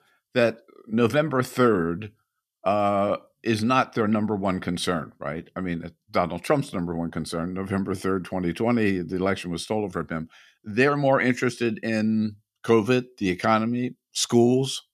that november 3rd uh, is not their number one concern right i mean donald trump's number one concern november 3rd 2020 the election was stolen from him they're more interested in COVID, the economy schools